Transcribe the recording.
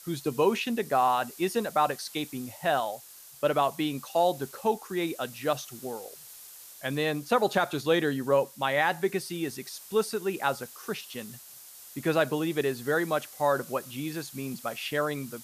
whose devotion to God isn't about escaping hell, but about being called to co-create a just world. And then several chapters later you wrote my advocacy is explicitly as a Christian because I believe it is very much part of what Jesus means by sharing the